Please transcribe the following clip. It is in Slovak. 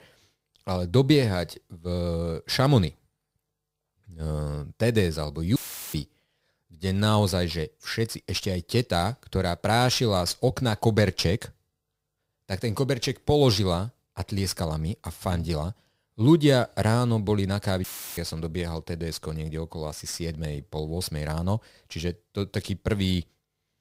ale dobiehať v Šamony TDS alebo UTMB kde naozaj, že všetci, ešte aj teta, ktorá prášila z okna koberček, tak ten koberček položila a tlieskala mi a fandila. Ľudia ráno boli na kávičke, ja som dobiehal tds niekde okolo asi 7.30 8.00 ráno, čiže to taký prvý uh,